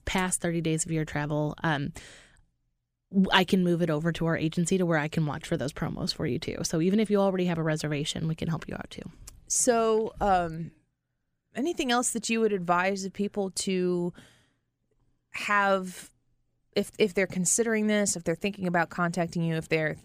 past thirty days of your travel, um, I can move it over to our agency to where I can watch for those promos for you too. So even if you already have a reservation, we can help you out too. So, um, anything else that you would advise the people to have, if if they're considering this, if they're thinking about contacting you, if they're